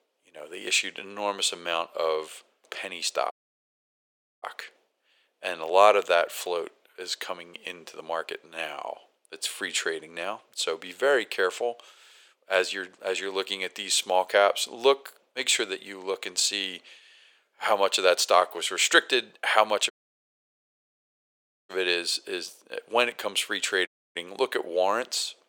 you know they issued an enormous amount of penny stock and a lot of that float is coming into the market now it's free trading now so be very careful as you're as you're looking at these small caps look make sure that you look and see how much of that stock was restricted how much of it is is when it comes free trading look at warrants